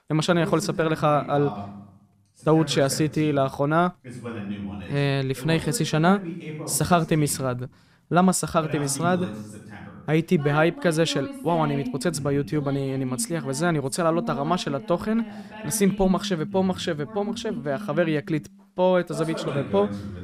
למשל אני יכול לספר לך על טעות שעשיתי לאחרונה, לפני חצי שנה, שכרתי משרד. למה שכרתי משרד? הייתי בהייפ כזה של וואו אני מתפוצץ ביוטיוב אני אני מצליח וזה, אני רוצה להעלות את הרמה של התוכן, לשים פה מחשב ופה מחשב ופה מחשב והחבר יקליט פה את הזווית שלו ופה